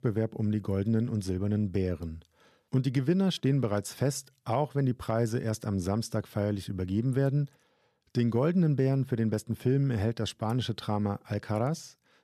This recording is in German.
um die goldenen und silbernen Bären. Und die Gewinner stehen bereits fest, auch wenn die Preise erst am Samstag feierlich übergeben werden. Den goldenen Bären für den besten Film erhält das spanische Drama Alcaraz.